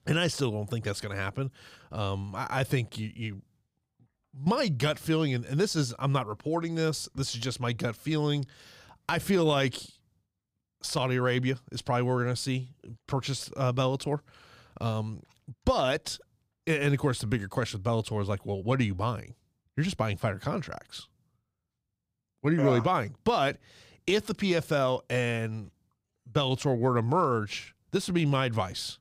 and I still don't think that's going to happen. Um, I, I think you, you, my gut feeling, and, and this is I'm not reporting this. This is just my gut feeling. I feel like Saudi Arabia is probably where we're going to see purchase uh, Bellator, um, but. And of course, the bigger question with Bellator is like, well, what are you buying? You're just buying fighter contracts. What are you yeah. really buying? But if the PFL and Bellator were to merge, this would be my advice